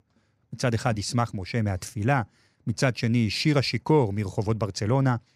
מצד אחד ישמח משה מהתפילה, מצד שני שיר השיכור מרחובות ברצלונה.